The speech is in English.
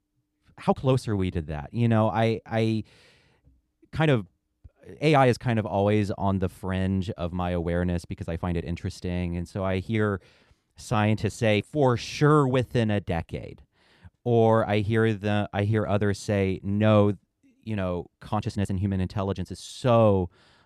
how close are we to that you know i i kind of AI is kind of always on the fringe of my awareness because I find it interesting. And so I hear scientists say for sure within a decade. Or I hear the I hear others say, no, you know, consciousness and human intelligence is so